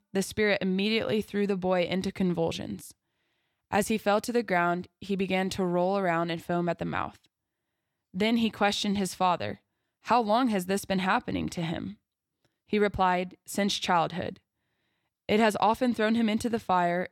the Spirit immediately threw the boy into convulsions. As he fell to the ground, he began to roll around and foam at the mouth. Then he questioned his father, How long has this been happening to him? He replied, Since childhood. It has often thrown him into the fire